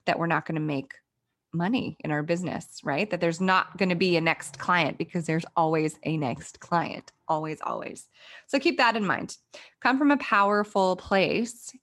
that we're not going to make money in our business, right? That there's not going to be a next client because there's always a next client, always always. So keep that in mind. Come from a powerful place